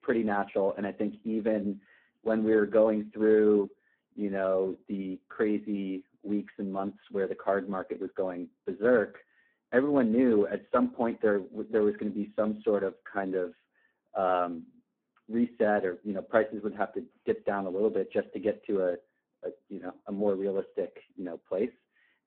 pretty natural. And I think even when we were going through, you know, the crazy weeks and months where the card market was going berserk, everyone knew at some point there there was going to be some sort of kind of um, reset, or you know, prices would have to dip down a little bit just to get to a, a you know, a more realistic you know place.